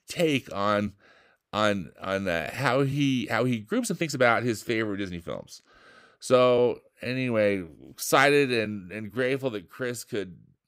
take on, on, on uh, how, he, how he groups and thinks about his favorite disney films so anyway excited and, and grateful that chris could